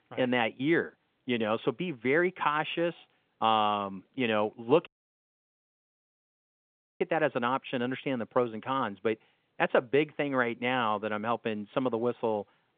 in that year. You know. So be very cautious. Um, You know, look at that as an option. Understand the pros and cons. But that's a big thing right now that I'm helping some of the whistle